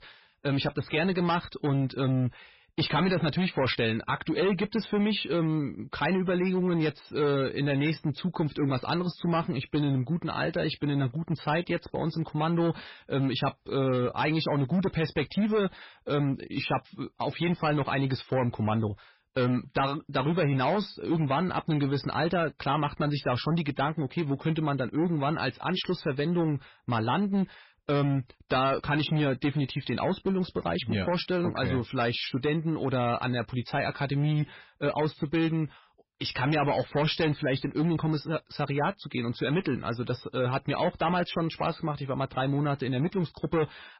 Ähm, ich habe das gerne gemacht und. Ähm, ich kann mir das natürlich vorstellen. Aktuell gibt es für mich ähm, keine Überlegungen, jetzt äh, in der nächsten Zukunft irgendwas anderes zu machen. Ich bin in einem guten Alter, ich bin in einer guten Zeit jetzt bei uns im Kommando. Ähm, ich habe äh, eigentlich auch eine gute Perspektive. Ähm, ich habe auf jeden Fall noch einiges vor im Kommando. Ähm, dar- darüber hinaus, irgendwann ab einem gewissen Alter, klar macht man sich da schon die Gedanken, okay, wo könnte man dann irgendwann als Anschlussverwendung mal landen? Ähm, da kann ich mir definitiv den Ausbildungsbereich gut ja, vorstellen. Okay. Also vielleicht Studenten oder an der Polizeiakademie äh, auszubilden. Ich kann mir aber auch vorstellen, vielleicht in irgendein Kommissariat zu gehen und zu ermitteln. Also das äh, hat mir auch damals schon Spaß gemacht. Ich war mal drei Monate in der Ermittlungsgruppe.